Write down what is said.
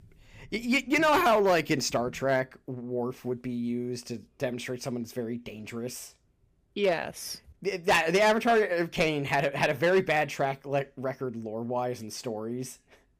Uh... Y- you know how, like in Star Trek, Worf would be used to demonstrate someone's very dangerous? Yes. The, that, the Avatar of Kane had, had a very bad track record lore wise and stories.